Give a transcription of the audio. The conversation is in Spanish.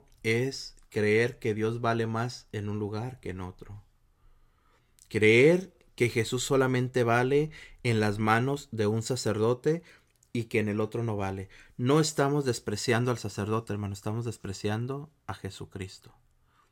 es creer que Dios vale más en un lugar que en otro. Creer... Que Jesús solamente vale en las manos de un sacerdote y que en el otro no vale. No estamos despreciando al sacerdote, hermano, estamos despreciando a Jesucristo.